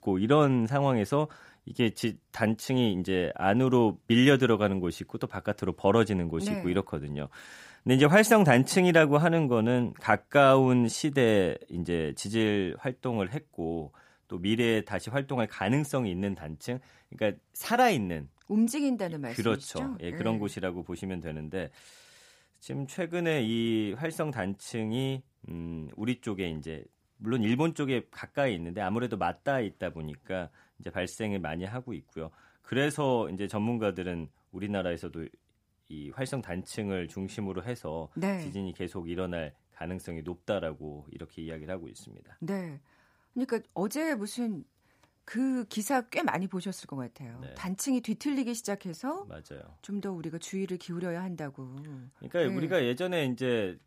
이런 상황에서 이게 지, 단층이 이제 안으로 밀려 들어가는 곳이 있고 또 바깥으로 벌어지는 곳이 네네. 있고 이렇거든요. 근데 이제 활성 단층이라고 하는 거는 가까운 시대에 이제 지질 활동을 했고 또 미래에 다시 활동할 가능성이 있는 단층, 그러니까 살아있는 움직인다는 말씀이죠. 그렇죠. 예, 네. 그런 곳이라고 보시면 되는데, 지금 최근에 이 활성 단층이 음, 우리 쪽에 이제 물론 일본 쪽에 가까이 있는데 아무래도 맞닿아 있다 보니까 이제 발생을 많이 하고 있고요. 그래서 이제 전문가들은 우리나라에서도 이 활성 단층을 중심으로 해서 네. 지진이 계속 일어날 가능성이 높다라고 이렇게 이야기를 하고 있습니다. 네. 그니까 러 어제 무슨 그 기사 꽤 많이 보셨을 것 같아요. 네. 단층이 뒤틀리기 시작해서 좀더 우리가 주의를 기울여야 한다고. 그러니까 네. 우리가 예전에 이제